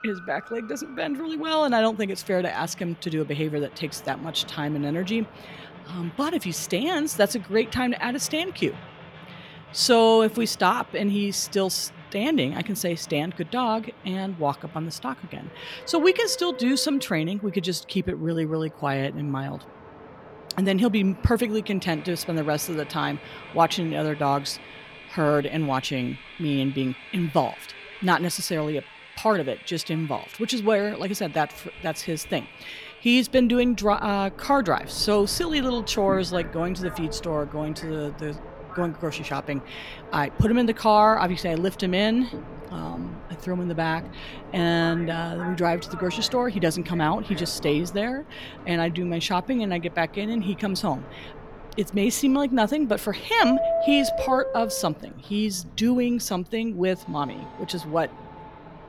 his back leg doesn't bend really well and i don't think it's fair to ask him to do a behavior that takes that much time and energy um, but if he stands that's a great time to add a stand cue so if we stop and he's still st- Standing, I can say "Stand, good dog," and walk up on the stock again. So we can still do some training. We could just keep it really, really quiet and mild, and then he'll be perfectly content to spend the rest of the time watching the other dogs, herd and watching me and being involved—not necessarily a part of it, just involved. Which is where, like I said, that that's his thing. He's been doing dri- uh, car drives, so silly little chores like going to the feed store, going to the the. Going grocery shopping. I put him in the car. Obviously, I lift him in. Um, I throw him in the back. And then uh, we drive to the grocery store. He doesn't come out. He just stays there. And I do my shopping and I get back in and he comes home. It may seem like nothing, but for him, he's part of something. He's doing something with mommy, which is what